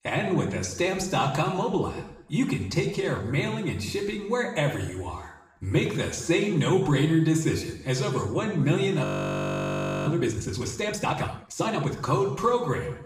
And with the Stamps.com mobile app, you can take care of mailing and shipping wherever you are. Make the same no brainer decision as over 1 million other businesses with Stamps.com. Sign up with Code PROGRAM